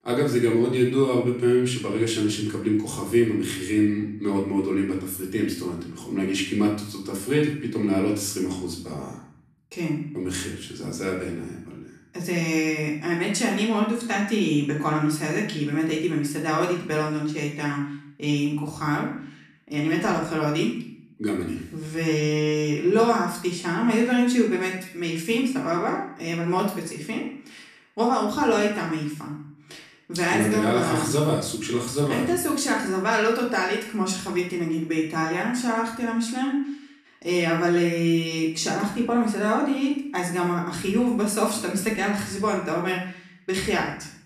אגב, זה גם מאוד ידוע הרבה פעמים שברגע שאנשים מקבלים כוכבים, המחירים מאוד מאוד עולים בתפריטים. זאת אומרת, הם יכולים להגיש כמעט אותו תפריט ופתאום להעלות 20 אחוז ב... כן. במחיר, שזעזע בעיניי, אבל... אז האמת שאני מאוד הופתעתי בכל הנושא הזה, כי באמת הייתי במסעדה הודית בלונדון שהייתה אה, עם כוכב. אני מתה על לא אוכל הודי. גם אני. ולא אהבתי שם, היו דברים שהיו באמת מעיפים, סבבה, אה, אבל מאוד ספציפיים. רוב הארוחה לא הייתה מעיפה. ואז זאת אומרת, היה ב... לך אכזבה, סוג של אכזבה. הייתה סוג של אכזבה לא טוטאלית, כמו שחוויתי נגיד באיטליה, שהלכתי למשלרן. אבל כשהלכתי פה למסעדה ההודית, אז גם החיוב בסוף, שאתה מסתכל על החשבון, אתה אומר, בחייאת.